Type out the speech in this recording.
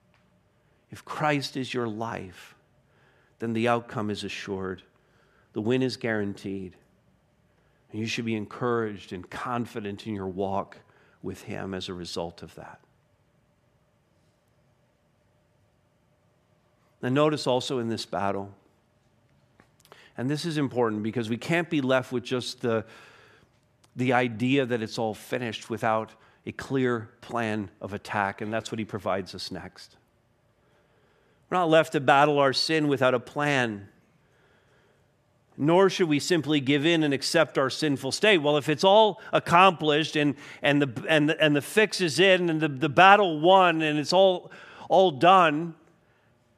If Christ is your life, then the outcome is assured. The win is guaranteed. And you should be encouraged and confident in your walk with Him as a result of that. Now, notice also in this battle, and this is important because we can't be left with just the, the idea that it's all finished without a clear plan of attack. And that's what He provides us next. We're not left to battle our sin without a plan. Nor should we simply give in and accept our sinful state. Well, if it's all accomplished and, and, the, and, the, and the fix is in and the, the battle won and it's all, all done,